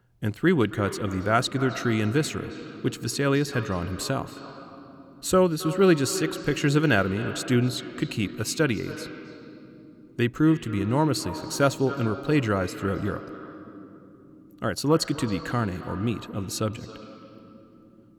and three woodcuts of the vascular tree and viscera which vesalius had drawn himself so this was really just six pictures of anatomy which students could keep as study aids they proved to be enormously successful and were plagiarized throughout europe. all right so let's get to the carne or meat of the subject